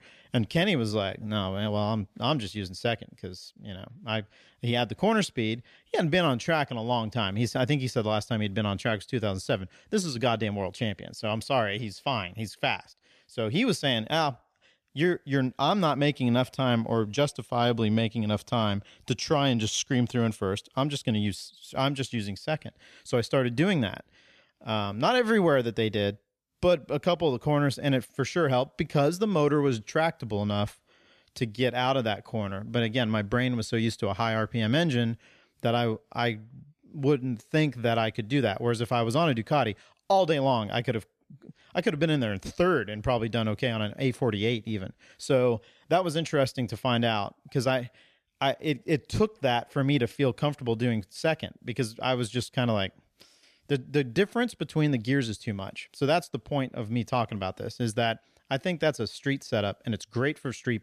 And Kenny was like, "No, well, I'm, I'm just using second because you know, I, he had the corner speed. He hadn't been on track in a long time. He's, I think he said the last time he'd been on track was 2007. This is a goddamn world champion. So I'm sorry, he's fine. He's fast. So he was saying, oh, you you're, I'm not making enough time, or justifiably making enough time to try and just scream through in first. I'm just going to use, I'm just using second.' So I started doing that. Um, not everywhere that they did. But a couple of the corners and it for sure helped because the motor was tractable enough to get out of that corner. But again, my brain was so used to a high RPM engine that I I wouldn't think that I could do that. Whereas if I was on a Ducati all day long, I could have I could have been in there in third and probably done okay on an A forty eight even. So that was interesting to find out because I I it, it took that for me to feel comfortable doing second because I was just kind of like the, the difference between the gears is too much. So that's the point of me talking about this is that I think that's a street setup and it's great for